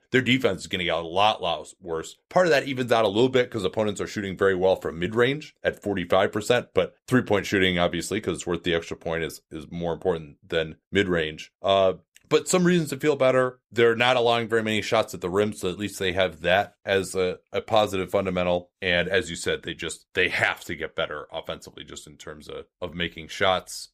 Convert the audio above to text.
their defense is going to get a lot, lot worse. Part of that evens out a little bit because opponents are shooting very well from mid range at forty five percent, but three point shooting obviously because it's worth the extra point is is more important than mid range. Uh, but some reasons to feel better. They're not allowing very many shots at the rim, so at least they have that as a, a positive fundamental. And as you said, they just they have to get better offensively, just in terms of, of making shots.